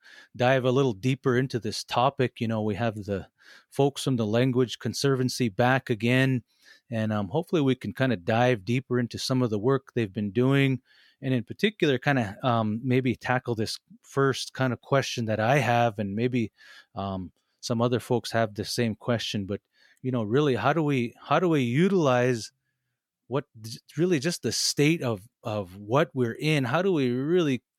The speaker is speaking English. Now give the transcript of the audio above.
dive a little deeper into this topic, you know we have the folks from the Language Conservancy back again, and um, hopefully we can kind of dive deeper into some of the work they've been doing, and in particular, kind of um, maybe tackle this first kind of question that I have, and maybe um, some other folks have the same question, but you know, really, how do we how do we utilize what really just the state of, of what we're in, how do we really